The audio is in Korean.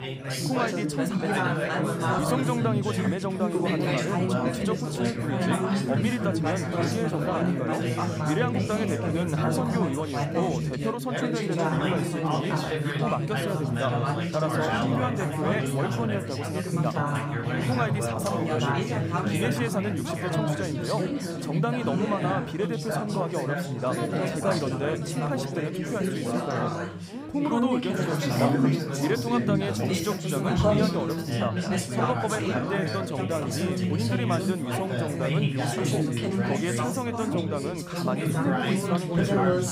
콩아이디 1400번님. 위성 정당이고 자매 정당이고 하는 말은 정치적 호칭일 뿐이지 엄밀히 따지면 별개의 정당 아닌가요? 미래한국당의 대표는 한 선교 의원이었고 대표로 선출된 데는 이유가 있을 테니 믿고 맡겼어야 됩니다. 따라서 황교안 대표의 월권이었다고 생각합니다. 콩아이디 4398님. 김해시에 사는 60대 청취자인데요. 정당이 너무 많아 비례대표 선거하기 어렵습니다. 제가 이런데 780대는 투표할 수 있을까요? 콩으로도 의견 주셨습니다. 미래통합당의 정치적 주장은 동의하기 어렵습니다. 선거법에 반대했던 정당이니 본인들이 만든 위성 정당은 묘수이고 거기에 찬성했던 정당은 가만히 손해보고 있으라는 건지요.